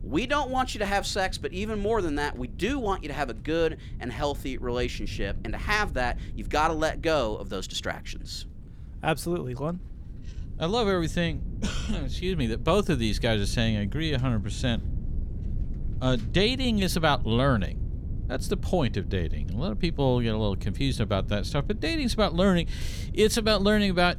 We don't want you to have sex, but even more than that, we do want you to have a good and healthy relationship. And to have that, you've got to let go of those distractions. Absolutely, Glenn. I love everything, excuse me, that both of these guys are saying. I agree 100%. Uh, dating is about learning that's the point of dating a lot of people get a little confused about that stuff but dating's about learning it's about learning about